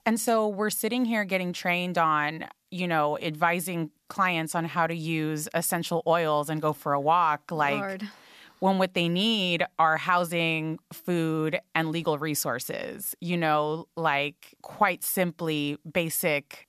and so we're sitting here getting trained on you know advising clients on how to use essential oils and go for a walk like Lord. When what they need are housing, food, and legal resources, you know, like quite simply, basic